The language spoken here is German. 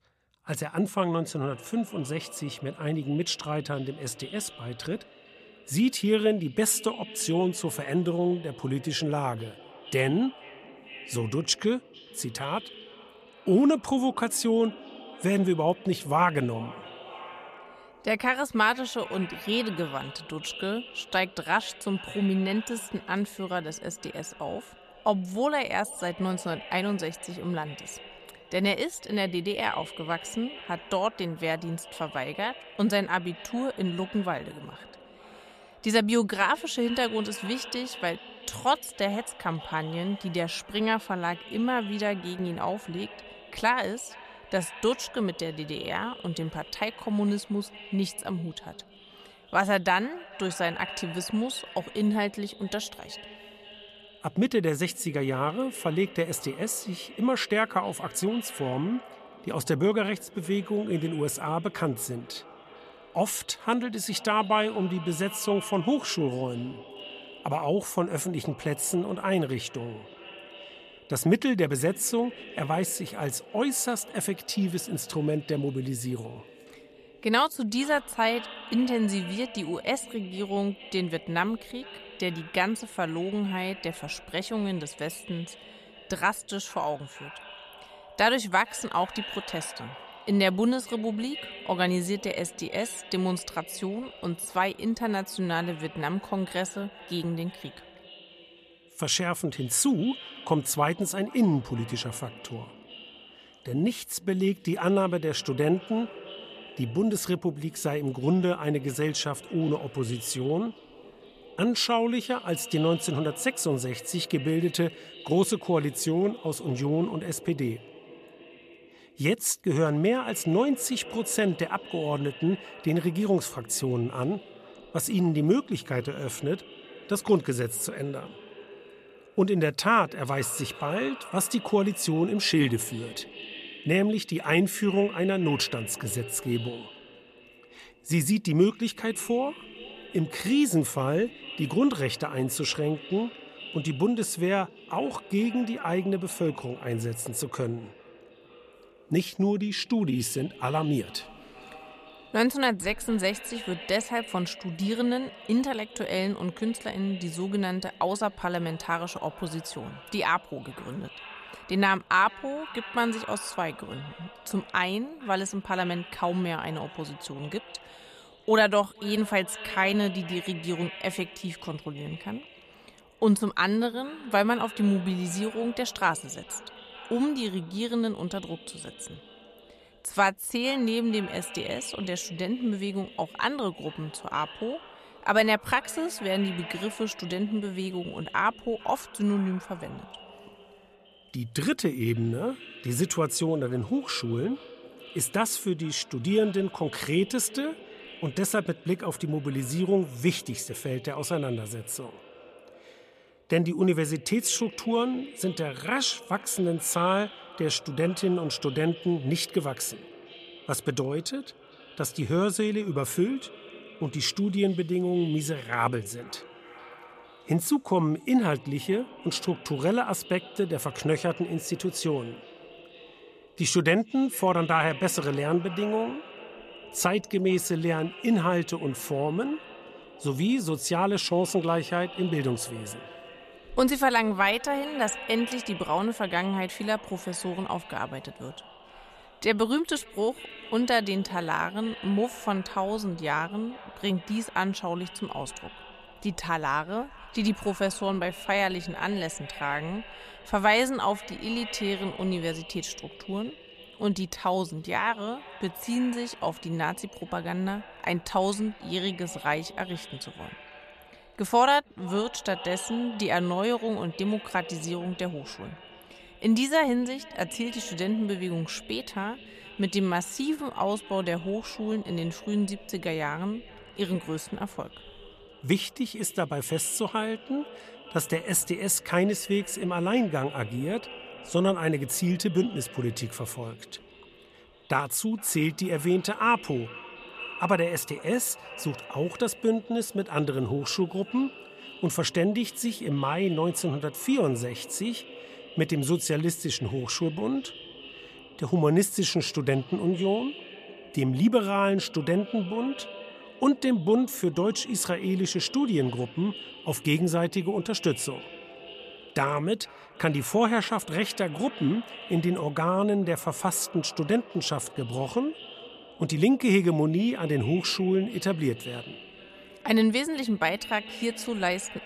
als er Anfang 1965 mit einigen Mitstreitern dem SDS beitritt, sieht hierin die beste Option zur Veränderung der politischen Lage. Denn, so Dutschke, Zitat, ohne Provokation werden wir überhaupt nicht wahrgenommen. Der charismatische und redegewandte Dutschke steigt rasch zum prominentesten Anführer des SDS auf, obwohl er erst seit 1961 im Land ist. Denn er ist in der DDR aufgewachsen, hat dort den Wehrdienst verweigert und sein Abitur in Luckenwalde gemacht. Dieser biografische Hintergrund ist wichtig, weil trotz der Hetzkampagnen, die der Springer Verlag immer wieder gegen ihn auflegt, klar ist, dass Dutschke mit der DDR und dem Parteikommunismus nichts am Hut hat. Was er dann durch seinen Aktivismus auch inhaltlich unterstreicht. Ab Mitte der 60er Jahre verlegt der SDS sich immer stärker auf Aktionsformen, die aus der Bürgerrechtsbewegung in den USA bekannt sind. Oft handelt es sich dabei um die Besetzung von Hochschulräumen, aber auch von öffentlichen Plätzen und Einrichtungen. Das Mittel der Besetzung erweist sich als äußerst effektives Instrument der Mobilisierung. Genau zu dieser Zeit intensiviert die US-Regierung den Vietnamkrieg, der die ganze Verlogenheit der Versprechungen des Westens drastisch vor Augen führt. Dadurch wachsen auch die Proteste. In der Bundesrepublik organisiert der SDS Demonstrationen und zwei internationale Vietnamkongresse gegen den Krieg. Verschärfend hinzu kommt zweitens ein innenpolitischer Faktor. Denn nichts belegt die Annahme der Studenten, die Bundesrepublik sei im Grunde eine Gesellschaft ohne Opposition, anschaulicher als die 1966 gebildete Große Koalition aus Union und SPD. Jetzt gehören mehr als 90 Prozent der Abgeordneten den Regierungsfraktionen an, was ihnen die Möglichkeit eröffnet, das Grundgesetz zu ändern. Und in der Tat erweist sich bald, was die Koalition im Schilde führt, nämlich die Einführung einer Notstandsgesetzgebung. Sie sieht die Möglichkeit vor, im Krisenfall die Grundrechte einzuschränken und die Bundeswehr auch gegen die eigene Bevölkerung einsetzen zu können. Nicht nur die Studis sind alarmiert. 1966 wird deshalb von Studierenden, Intellektuellen und Künstlerinnen die sogenannte außerparlamentarische Opposition, die APO, gegründet. Den Namen APO gibt man sich aus zwei Gründen. Zum einen, weil es im Parlament kaum mehr eine Opposition gibt oder doch jedenfalls keine, die die Regierung effektiv kontrollieren kann. Und zum anderen, weil man auf die Mobilisierung der Straße setzt, um die Regierenden unter Druck zu setzen. Zwar zählen neben dem SDS und der Studentenbewegung auch andere Gruppen zur APO, aber in der Praxis werden die Begriffe Studentenbewegung und APO oft synonym verwendet. Die dritte Ebene die Situation an den Hochschulen ist das für die Studierenden konkreteste und deshalb mit Blick auf die Mobilisierung wichtigste Feld der Auseinandersetzung. Denn die Universitätsstrukturen sind der rasch wachsenden Zahl der Studentinnen und Studenten nicht gewachsen. Was bedeutet, dass die Hörsäle überfüllt und die Studienbedingungen miserabel sind. Hinzu kommen inhaltliche und strukturelle Aspekte der verknöcherten Institutionen. Die Studenten fordern daher bessere Lernbedingungen, zeitgemäße Lerninhalte und Formen sowie soziale Chancengleichheit im Bildungswesen. Und sie verlangen weiterhin, dass endlich die braune Vergangenheit vieler Professoren aufgearbeitet wird. Der berühmte Spruch unter den Talaren Muff von tausend Jahren bringt dies anschaulich zum Ausdruck. Die Talare, die die Professoren bei feierlichen Anlässen tragen, verweisen auf die elitären Universitätsstrukturen und die tausend Jahre beziehen sich auf die Nazi-Propaganda, ein tausendjähriges Reich errichten zu wollen. Gefordert wird stattdessen die Erneuerung und Demokratisierung der Hochschulen. In dieser Hinsicht erzielt die Studentenbewegung später mit dem massiven Ausbau der Hochschulen in den frühen 70er Jahren ihren größten Erfolg. Wichtig ist dabei festzuhalten, dass der SDS keineswegs im Alleingang agiert, sondern eine gezielte Bündnispolitik verfolgt. Dazu zählt die erwähnte APO, aber der STS sucht auch das Bündnis mit anderen Hochschulgruppen und verständigt sich im Mai 1964 mit dem sozialistischen Hochschulbund, der humanistischen Studentenunion, dem liberalen Studentenbund und dem Bund für deutsch-israelische Studiengruppen auf gegenseitige Unterstützung. Damit kann die Vorherrschaft rechter Gruppen in den Organen der verfassten Studentenschaft gebrochen und die linke Hegemonie an den Hochschulen etabliert werden. Einen wesentlichen Beitrag hierzu leisten